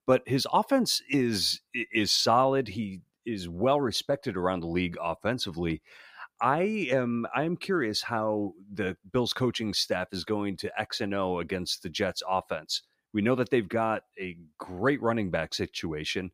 but his offense is is solid he is well respected around the league offensively i am i am curious how the bill's coaching staff is going to x and o against the jets offense we know that they've got a great running back situation